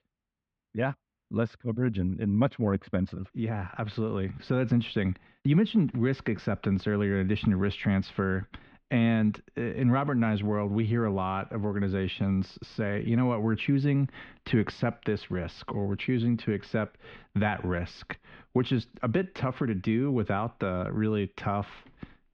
Yeah, less coverage and, and much more expensive. Yeah, absolutely. So that's interesting. You mentioned risk acceptance earlier in addition to risk transfer. And in Robert and I's world, we hear a lot of organizations say, you know what, we're choosing to accept this risk or we're choosing to accept that risk, which is a bit tougher to do without the really tough